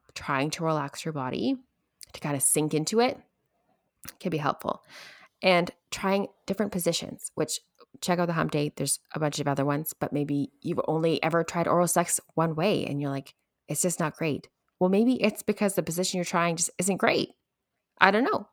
trying to relax your body to kind of sink into it, it can be helpful. And trying different positions, which Check out the hump date. There's a bunch of other ones, but maybe you've only ever tried oral sex one way and you're like, it's just not great. Well, maybe it's because the position you're trying just isn't great. I don't know.